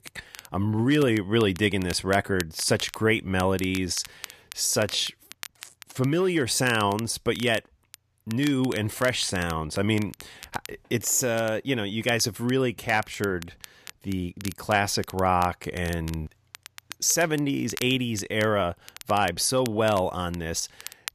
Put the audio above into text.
I'm really, really digging this record. Such great melodies, such familiar sounds but yet new and fresh sounds i mean it's uh, you know you guys have really captured the the classic rock and 70s 80s era vibe so well on this